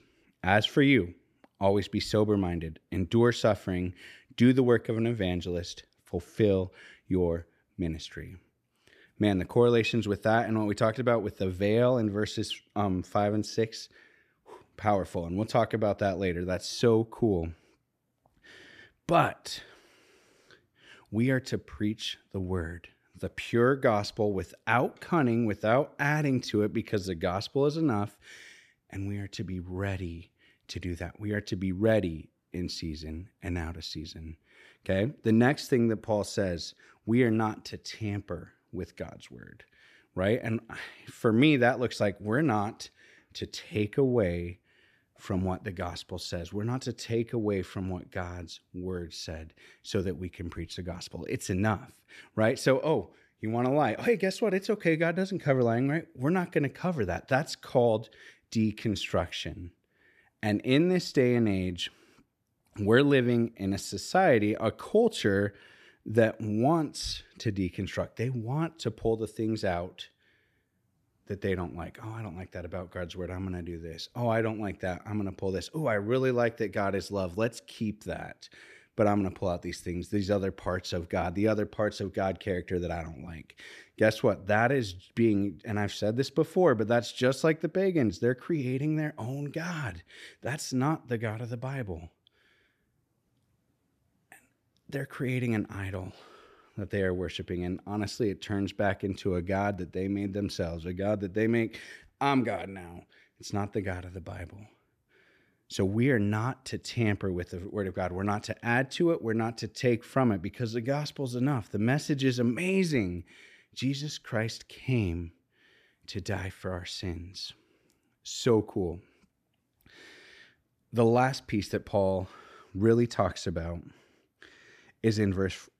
As for you, Always be sober minded, endure suffering, do the work of an evangelist, fulfill your ministry. Man, the correlations with that and what we talked about with the veil in verses um, five and six whew, powerful. And we'll talk about that later. That's so cool. But we are to preach the word, the pure gospel, without cunning, without adding to it, because the gospel is enough. And we are to be ready. To do that, we are to be ready in season and out of season. Okay. The next thing that Paul says, we are not to tamper with God's word, right? And for me, that looks like we're not to take away from what the gospel says. We're not to take away from what God's word said so that we can preach the gospel. It's enough, right? So, oh, you want to lie? Oh, hey, guess what? It's okay. God doesn't cover lying, right? We're not going to cover that. That's called deconstruction. And in this day and age, we're living in a society, a culture that wants to deconstruct. They want to pull the things out that they don't like. Oh, I don't like that about God's word. I'm going to do this. Oh, I don't like that. I'm going to pull this. Oh, I really like that God is love. Let's keep that. But I'm going to pull out these things, these other parts of God, the other parts of God character that I don't like. Guess what? That is being, and I've said this before, but that's just like the pagans. They're creating their own God. That's not the God of the Bible. They're creating an idol that they are worshiping. And honestly, it turns back into a God that they made themselves, a God that they make. I'm God now. It's not the God of the Bible. So we are not to tamper with the word of God. We're not to add to it, we're not to take from it because the gospel's enough. The message is amazing. Jesus Christ came to die for our sins. So cool. The last piece that Paul really talks about is in verse